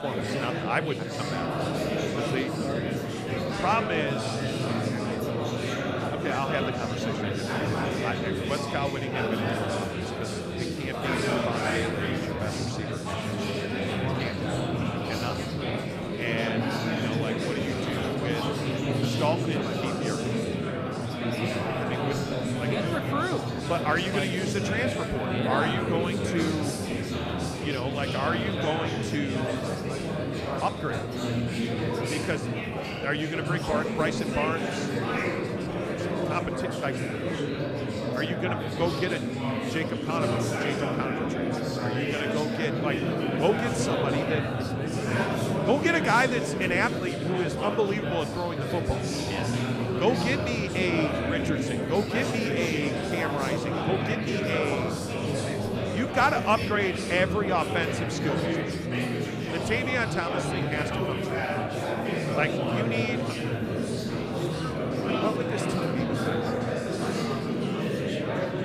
Not. The, I would come back if I were him because they. Yeah, the problem is. Okay, I'll have the conversation I didn't want to have. I, I, what's Kyle Whittingham going to do on offense? Because it can't be Devon Vale is your best receiver again next year. Yeah. It can't. It cannot, and you know, like, what do you do with because Dalton and Keithy are gone? You know, I mean, what like you got to recruit, but are you going like, to use the transfer portal? Yeah. Are you going to, you know, like, are you going to upgrade? Because are you going to bring Bar- Bryson Barnes competition? Like, are you going to go get a Jacob Conover if Jacob Conover transfers? Are you going to go get like go get somebody that? Go get a guy that's an athlete who is unbelievable at throwing the football. Yeah. Go get me a Richardson. Go get me a Cam Rising. Go get me a. You've got to upgrade every offensive skill position. The Tavion Thomas thing has to come to an end. Like, you need. What would this team be with Ty Jordan? Yeah.